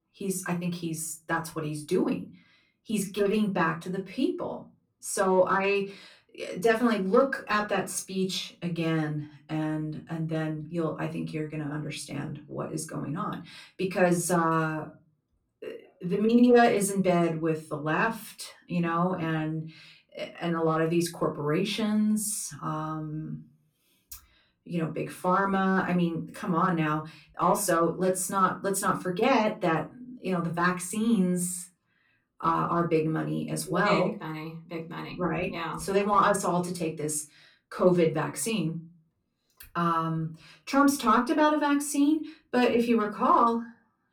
he's, I think he's, that's what he's doing. He's giving back to the people. So I definitely look at that speech again and, and then you'll, I think you're going to understand what is going on because, uh, the media is in bed with the left, you know, and, and a lot of these corporations, um, you know big pharma i mean come on now also let's not let's not forget that you know the vaccines uh are big money as well big money big money right yeah so they want us all to take this covid vaccine um trump's talked about a vaccine but if you recall